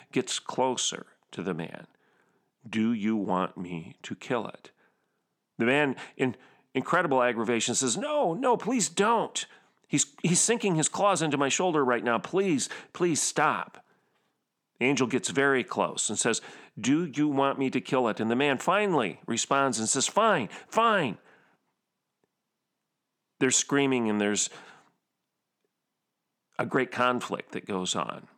gets closer to the man. Do you want me to kill it? The man, in incredible aggravation, says No, no, please don't. He's, he's sinking his claws into my shoulder right now. Please, please stop. The angel gets very close and says, Do you want me to kill it? And the man finally responds and says, Fine, fine. They're screaming and there's a great conflict that goes on.